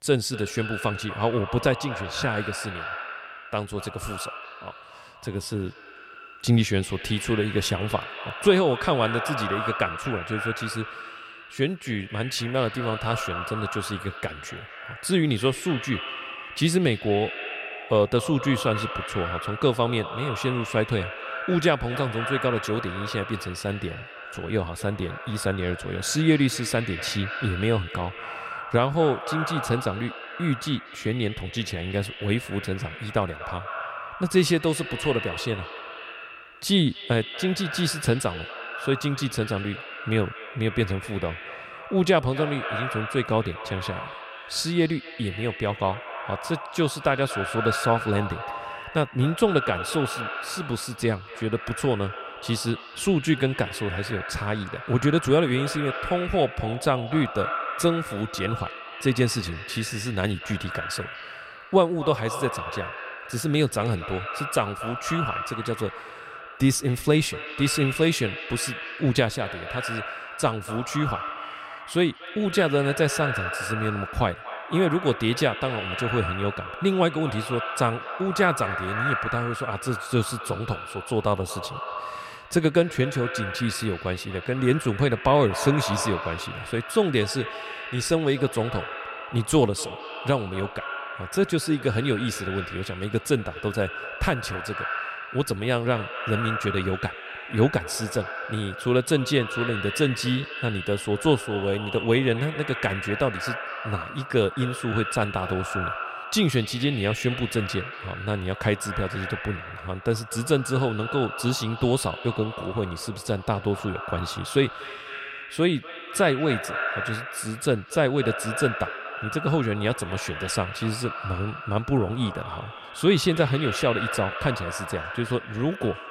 正式的宣布放弃，好，我不再竞选下一个四年了，当做这个副手啊。这个是。经济学所提出的一个想法好，最后我看完的自己的一个感触了，就是说，其实选举蛮奇妙的地方，他选真的就是一个感觉。好，至于你说数据，其实美国呃的数据算是不错哈，从各方面没有陷入衰退，物价膨胀中最高的九点一，现在变成三点左右哈，三点一、三点二左右，失业率是三点七，也没有很高。然后经济成长率预计全年统计起来应该是微幅增长一到两趴，那这些都是不错的表现啊。既呃经济既是成长的，所以经济成长率没有没有变成负的、哦，物价膨胀率已经从最高点降下来了，失业率也没有飙高，好、啊，这就是大家所说的 soft landing。那民众的感受是是不是这样？觉得不错呢？其实数据跟感受还是有差异的。我觉得主要的原因是因为通货膨胀率的增幅减缓这件事情其实是难以具体感受的。万物都还是在涨价嘛，只是没有涨很多，是涨幅趋缓，这个叫做。disinflation disinflation 不是物价下跌，它只是涨幅趋缓，所以物价仍然在上涨，只是没有那么快了。因为如果跌价，当然我们就会很有感。另外一个问题是说，涨物价涨跌，你也不太会说啊，这就是总统所做到的事情。这个跟全球景气是有关系的，跟联准会的鲍尔升息是有关系的。所以重点是你身为一个总统，你做了什么，让我们有感？好、哦，这就是一个很有意思的问题。我想每一个政党都在探求这个。我怎么样让人民觉得有感、有感施政？你除了政见、除了你的政绩，那你的所作所为、你的为人呢？那个感觉到底是哪一个因素会占大多数呢？竞选期间你要宣布政见好，那你要开支票这些都不难哈。但是执政之后能够执行多少，又跟国会你是不是占大多数有关系。所以，所以在位者啊，就是执政在位的执政党，你这个候选人你要怎么选得上，其实是蛮蛮不容易的哈。所以现在很有效的一招，看起来是这样，就是说，如果